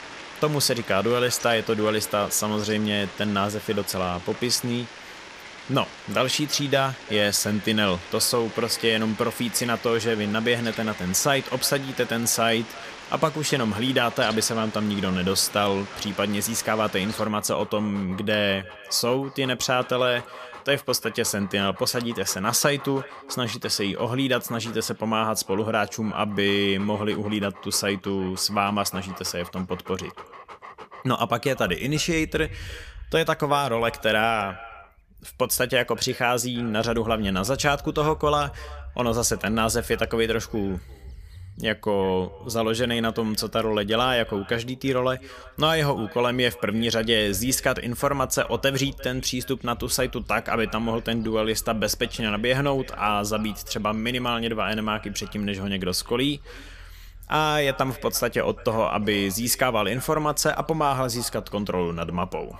Tomu se říká dualista, je to dualista samozřejmě, ten název je docela popisný. No, další třída je Sentinel. To jsou prostě jenom profíci na to, že vy naběhnete na ten site, obsadíte ten site a pak už jenom hlídáte, aby se vám tam nikdo nedostal. Případně získáváte informace o tom, kde jsou ty nepřátelé. To je v podstatě Sentinel. Posadíte se na site, snažíte se ji ohlídat, snažíte se pomáhat spoluhráčům, aby mohli uhlídat tu site s váma, snažíte se je v tom podpořit. No a pak je tady Initiator. To je taková role, která v podstatě jako přichází na řadu hlavně na začátku toho kola. Ono zase ten název je takový trošku jako založený na tom, co ta role dělá, jako u každý té role. No a jeho úkolem je v první řadě získat informace, otevřít ten přístup na tu sajtu tak, aby tam mohl ten duelista bezpečně naběhnout a zabít třeba minimálně dva enemáky předtím, než ho někdo skolí a je tam v podstatě od toho, aby získával informace a pomáhal získat kontrolu nad mapou.